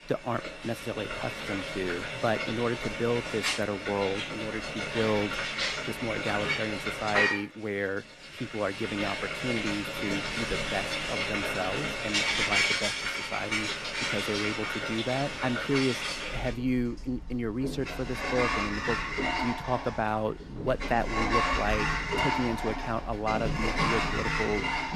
aren't necessarily accustomed to, but in order to build this better world in order to build this more egalitarian society where people are giving opportunities to be the best of themselves and provide the best to society because they were able to do that, I'm curious have you in in your research for this book and in the book, do you talk about what that will look like, taking into account a lot of these geopolitical